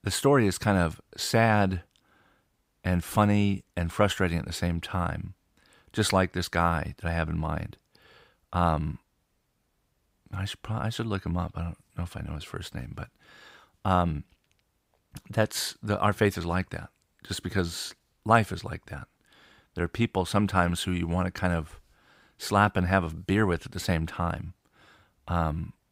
the story is kind of sad and funny and frustrating at the same time, just like this guy that I have in mind um, i should probably, I should look him up i don 't know if I know his first name, but um, that's the our faith is like that just because life is like that. There are people sometimes who you want to kind of slap and have a beer with at the same time, um,